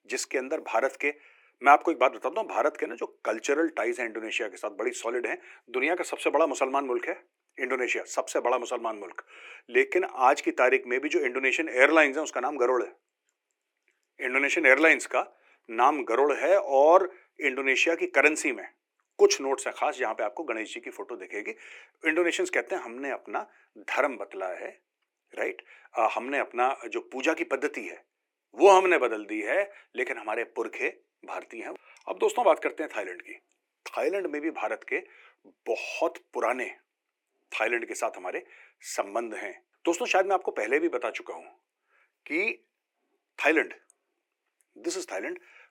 जिसके अंदर भारत के मैं आपको एक बात बताता हूँ भारत के ना जो कल्चरल टाइज हैं इंडोनेशिया के साथ बड़ी सॉलिड है दुनिया का सबसे बड़ा मुसलमान मुल्क है इंडोनेशिया सबसे बड़ा मुसलमान मुल्क लेकिन आज की तारीख में भी जो इंडोनेशियन एयरलाइंस हैं उसका नाम गरुड़ है इंडोनेशियन एयरलाइंस का नाम गरुड़ है और इंडोनेशिया की करेंसी में कुछ नोट्स हैं खास यहाँ पर आपको गणेश जी की फ़ोटो दिखेगी इंडोनेशियंस कहते हैं हमने अपना धर्म बतला है राइट हमने अपना जो पूजा की पद्धति है वो हमने बदल दी है लेकिन हमारे पुरखे भारतीय हैं अब दोस्तों बात करते हैं थाईलैंड की थाईलैंड में भी भारत के बहुत पुराने थाईलैंड के साथ हमारे संबंध हैं दोस्तों शायद मैं आपको पहले भी बता चुका हूं कि थाईलैंड थाईलैंड दिस